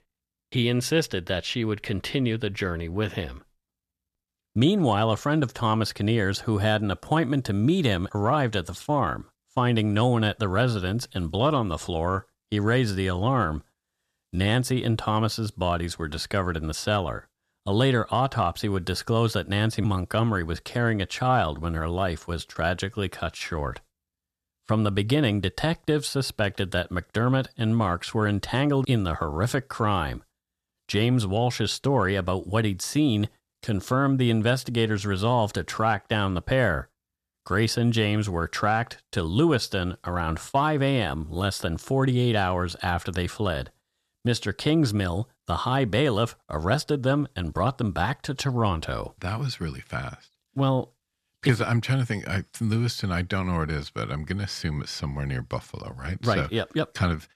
He insisted that she would continue the journey with him. Meanwhile, a friend of Thomas Kinnear's who had an appointment to meet him arrived at the farm finding no one at the residence and blood on the floor, he raised the alarm. nancy and thomas's bodies were discovered in the cellar. a later autopsy would disclose that nancy montgomery was carrying a child when her life was tragically cut short. from the beginning, detectives suspected that mcdermott and marks were entangled in the horrific crime. james walsh's story about what he'd seen confirmed the investigators' resolve to track down the pair. Grace and James were tracked to Lewiston around 5 a.m., less than 48 hours after they fled. Mr. Kingsmill, the high bailiff, arrested them and brought them back to Toronto. That was really fast. Well, because if, I'm trying to think, I, Lewiston, I don't know where it is, but I'm going to assume it's somewhere near Buffalo, right? Right. So, yep. Yep. Kind of.